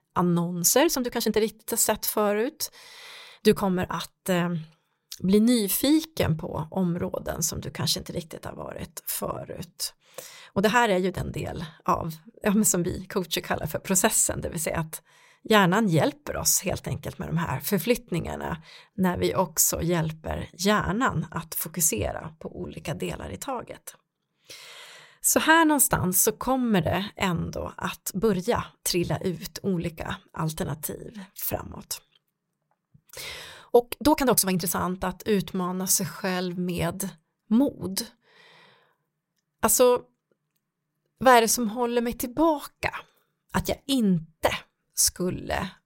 annonser som du kanske inte riktigt har sett förut. Du kommer att eh, bli nyfiken på områden som du kanske inte riktigt har varit förut. Och det här är ju den del av som vi coacher kallar för processen, det vill säga att hjärnan hjälper oss helt enkelt med de här förflyttningarna när vi också hjälper hjärnan att fokusera på olika delar i taget. Så här någonstans så kommer det ändå att börja trilla ut olika alternativ framåt. Och då kan det också vara intressant att utmana sig själv med mod. Alltså, vad är det som håller mig tillbaka? Att jag inte skulle